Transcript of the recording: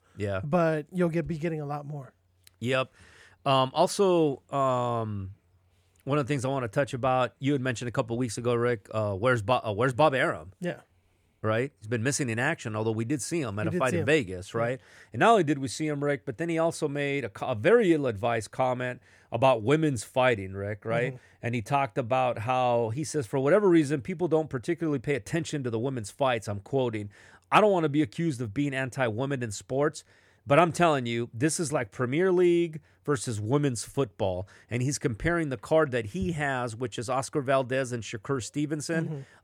yeah. but you'll get be getting a lot more yep um, also um, one of the things i want to touch about you had mentioned a couple of weeks ago rick where's uh, where's bob, uh, bob aram yeah Right? He's been missing in action, although we did see him at we a fight in him. Vegas, right? Yeah. And not only did we see him, Rick, but then he also made a, co- a very ill advised comment about women's fighting, Rick, right? Mm-hmm. And he talked about how he says, for whatever reason, people don't particularly pay attention to the women's fights. I'm quoting, I don't want to be accused of being anti women in sports. But I'm telling you, this is like Premier League versus women's football, and he's comparing the card that he has, which is Oscar Valdez and Shakur Stevenson, mm-hmm.